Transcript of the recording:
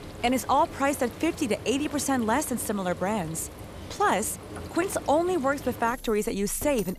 And is all priced at 50 to 80% less than similar brands. Plus, Quince only works with factories that use safe